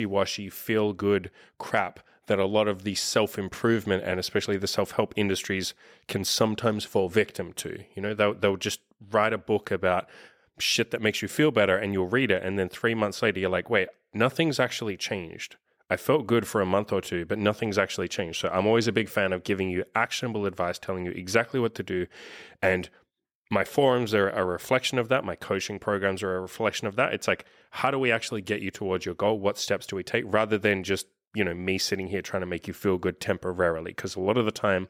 washy feel good crap that a lot of the self improvement and especially the self help industries can sometimes fall victim to. You know, they'll, they'll just write a book about shit that makes you feel better and you'll read it and then three months later you're like wait nothing's actually changed i felt good for a month or two but nothing's actually changed so i'm always a big fan of giving you actionable advice telling you exactly what to do and my forums are a reflection of that my coaching programs are a reflection of that it's like how do we actually get you towards your goal what steps do we take rather than just you know me sitting here trying to make you feel good temporarily because a lot of the time